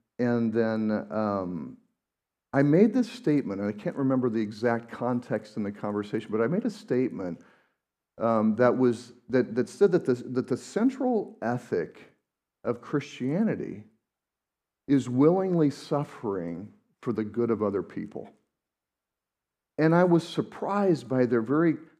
and then um, i made this statement and i can't remember the exact context in the conversation but i made a statement um, that was that, that said that the, that the central ethic of christianity is willingly suffering for the good of other people and i was surprised by their very